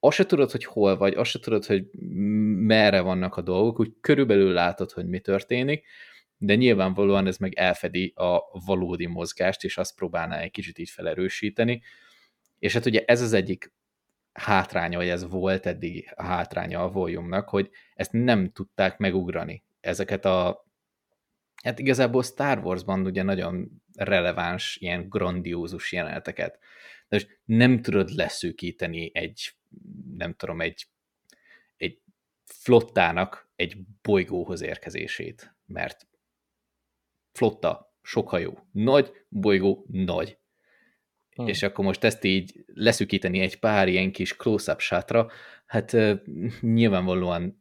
azt se tudod, hogy hol vagy, azt se tudod, hogy merre vannak a dolgok, úgy körülbelül látod, hogy mi történik, de nyilvánvalóan ez meg elfedi a valódi mozgást, és azt próbálná egy kicsit így felerősíteni. És hát ugye ez az egyik hátránya, vagy ez volt eddig a hátránya a volyumnak, hogy ezt nem tudták megugrani. Ezeket a... Hát igazából Star Wars-ban ugye nagyon releváns, ilyen grandiózus jeleneteket. De most nem tudod leszűkíteni egy nem tudom, egy, egy flottának egy bolygóhoz érkezését, mert flotta sokkal jó, nagy, bolygó nagy, hmm. és akkor most ezt így leszűkíteni egy pár ilyen kis close-up shatra, hát nyilvánvalóan